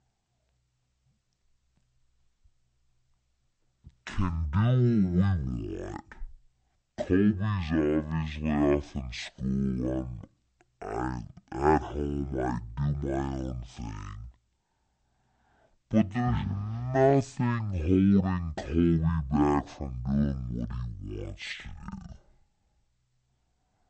can do what we want. Kobe's obviously off in school. I'm I at home, I do my own thing. But there's yeah. nothing holding Kobe back from doing what he wants to do.